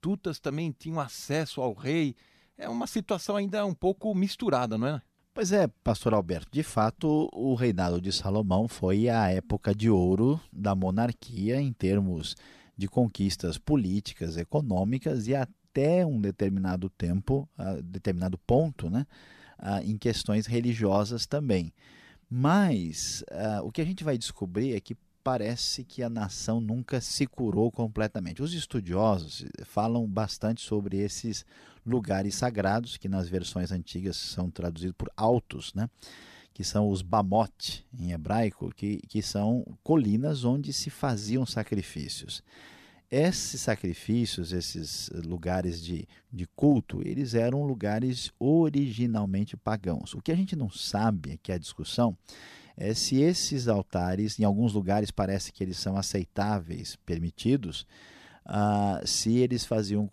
também tinham acesso ao rei. É uma situação ainda um pouco misturada, não é? Pois é, Pastor Alberto. De fato, o reinado de Salomão foi a época de ouro da monarquia em termos de conquistas políticas, econômicas e até um determinado tempo, uh, determinado ponto, né, uh, em questões religiosas também. Mas uh, o que a gente vai descobrir é que, Parece que a nação nunca se curou completamente. Os estudiosos falam bastante sobre esses lugares sagrados, que nas versões antigas são traduzidos por altos, né? que são os bamot, em hebraico, que, que são colinas onde se faziam sacrifícios. Esses sacrifícios, esses lugares de, de culto, eles eram lugares originalmente pagãos. O que a gente não sabe é que a discussão é se esses altares em alguns lugares parece que eles são aceitáveis, permitidos, uh, se eles faziam